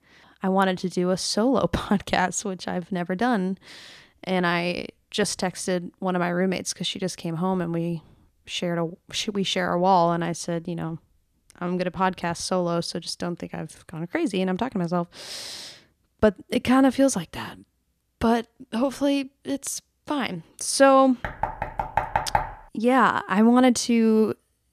I wanted to do a solo podcast, which I've never done. And I just texted one of my roommates because she just came home and we shared a should we share a wall and I said you know I'm gonna podcast solo so just don't think I've gone crazy and I'm talking to myself but it kind of feels like that but hopefully it's fine so yeah I wanted to